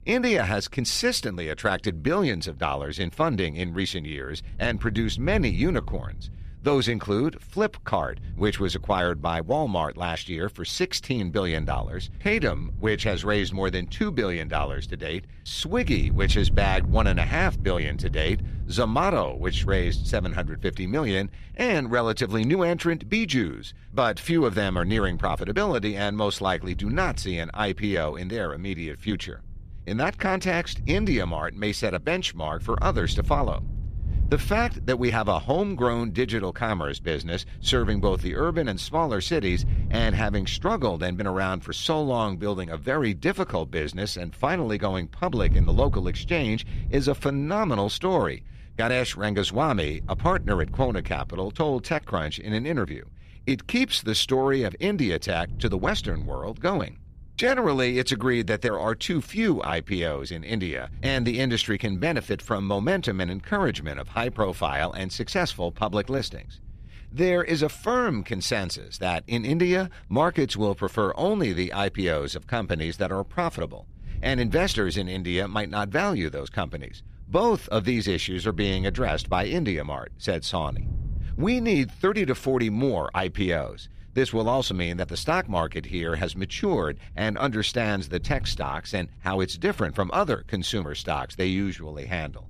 India has consistently attracted billions of dollars in funding in recent years and produced many unicorns. Those include Flipkart, which was acquired by Walmart last year for $16 billion, Paytm, which has raised more than $2 billion to date, Swiggy, which has bagged $1.5 billion to date, Zamato, which raised $750 million, and relatively new entrant Biju's, but few of them are nearing profitability and most likely do not see an IPO in their immediate future. In that context, IndiaMart may set a benchmark for others to follow. The fact that we have a homegrown digital commerce business serving both the urban and smaller cities, and having struggled and been around for so long, building a very difficult business, and finally going public in the local exchange, is a phenomenal story. Ganesh Rangaswamy, a partner at Quona Capital, told TechCrunch in an interview. It keeps the story of India Tech to the Western world going generally it's agreed that there are too few ipos in india and the industry can benefit from momentum and encouragement of high-profile and successful public listings there is a firm consensus that in india markets will prefer only the ipos of companies that are profitable and investors in india might not value those companies. both of these issues are being addressed by indiamart said sawney. We need 30 to 40 more IPOs. This will also mean that the stock market here has matured and understands the tech stocks and how it's different from other consumer stocks they usually handle.